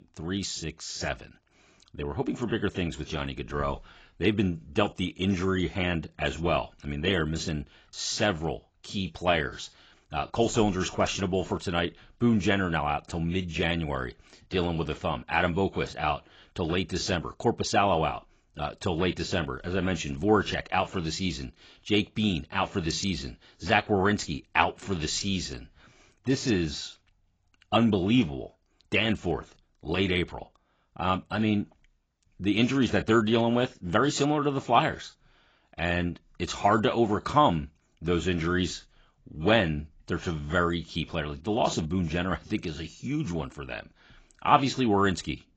.367. They were hoping for bigger things with Johnny Gaudreau. They've been dealt the injury hand as well. I mean, they are missing several key players. Uh, Cole Sillinger is questionable for tonight. Boone Jenner now out till mid-January, dealing with a thumb. Adam Boquist out till late December. Corpusallo out uh, till late December. As I mentioned, Voracek out for the season. Jake Bean out for the season. Zach Warinsky out for the season. This is unbelievable danforth late april um, i mean the injuries that they're dealing with very similar to the flyers and it's hard to overcome those injuries when they're a very key player like the loss of Boone jenner i think is a huge one for them obviously warinsky